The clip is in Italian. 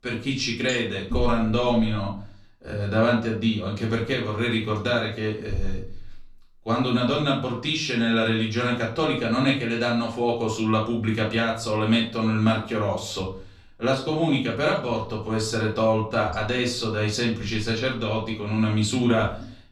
per chi ci crede corandomino eh, davanti a Dio, anche perché vorrei ricordare che eh, quando una donna abortisce nella religione cattolica non è che le danno fuoco sulla pubblica piazza o le mettono il marchio rosso, la scomunica per aborto può essere tolta adesso dai semplici sacerdoti con una misura,